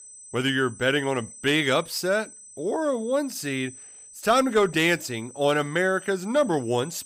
Whether you're betting on a big upset or a one seed, it's time to go dancing on America's number one